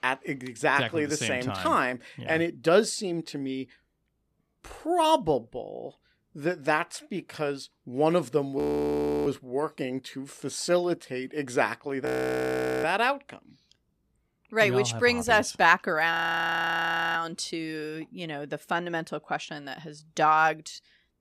at exactly, exactly the, the same, same time. time. Yeah. And it does seem to me probable that that's because one of them was working to facilitate exactly that outcome right we which brings hobbies. us back around to you know the fundamental question that has dogged